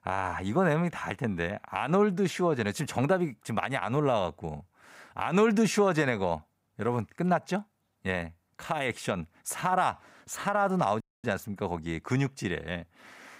아 이거 내용이 다 할텐데 아놀드 슈워제네 지금 정답이 지금 많이 안올라왔고 아놀드 슈워제네 거 여러분 끝났죠? 예, 카 액션 사라 사라도 나오지 않습니까 거기 에 근육질에.